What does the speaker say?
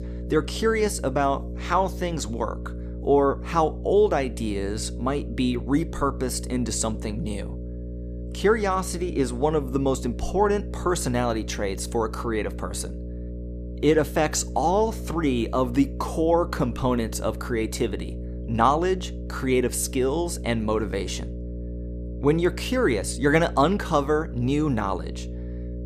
They're curious about how things work, or how old ideas might be repurposed into something new. Curiosity is one of the most important personality traits for a creative person. It affects all three of the core components of creativity knowledge, creative skills, and motivation. When you're curious, you're going to uncover new knowledge.